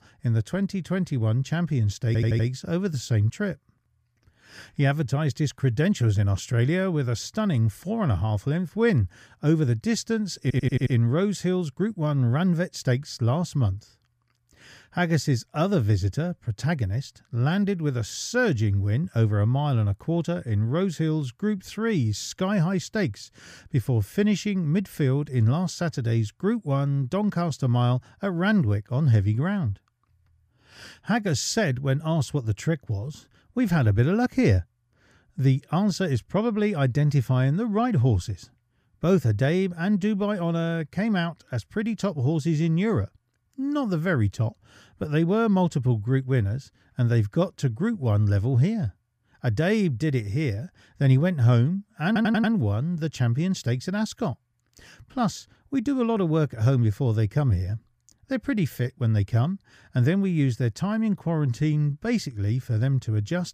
in the 2021 Champion Stakes over the same trip. He advertised his credentials in Australia with a stunning four and a half-length win over the distance in Rosehill's Group One Ranvet Stakes last month. Haggis's other visitor protagonist landed with a surging win over a mile and a quarter in Rosehill's Group Three Sky High Stakes before finishing midfield in last Saturday's Group One Doncaster Mile at Randwick on heavy ground. Haggis said when asked what the trick was, "We've had a bit of luck here." The answer is probably identifying the right horses. Both Adabe and Dubai Honor came out as pretty top horses in Europe. Not the very top, but they were multiple group winners, and they've got to group one level here. Adabe did it here, then he went home and won the champion stakes at Ascot. Plus, we do a lot of work at home before they come here. They're pretty fit when they come, and then we use their time in quarantine basically for them to